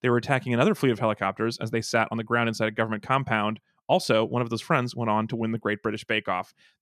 They were attacking another fleet of helicopters as they sat on the ground inside a government compound. Also, one of those friends went on to win the Great British Bake Off.